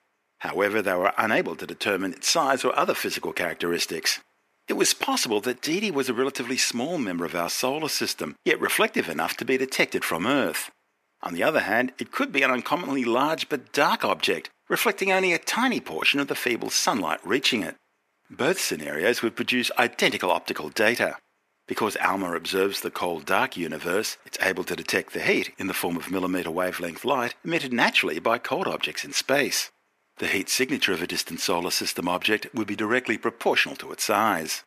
however they were unable to determine its size or other physical characteristics it was possible that dd was a relatively small member of our solar system yet reflective enough to be detected from earth on the other hand it could be an uncommonly large but dark object reflecting only a tiny portion of the feeble sunlight reaching it. Both scenarios would produce identical optical data. Because ALMA observes the cold, dark universe, it's able to detect the heat in the form of millimeter wavelength light emitted naturally by cold objects in space. The heat signature of a distant solar system object would be directly proportional to its size.